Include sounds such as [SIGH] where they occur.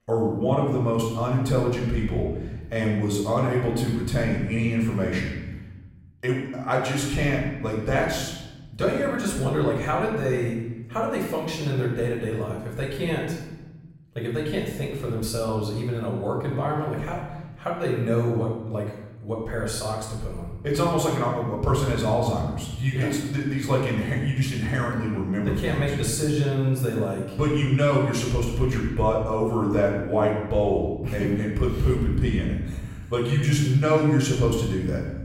or one of the most unintelligent people and was unable to retain any information it i just can't like that's don't uh, you ever just wonder like how did they how do they function in their day-to-day life if they can't like if they can't think for themselves even in a work environment like how how do they know what like what pair of socks to put on? It's almost like an, a, a person has Alzheimer's. you, yeah. It's th- these like inher- you just inherently remember. They can't things. make decisions. They like, but you know you're supposed to put your butt over that white bowl and [LAUGHS] and put poop and pee in it. Like you just know you're supposed to do that.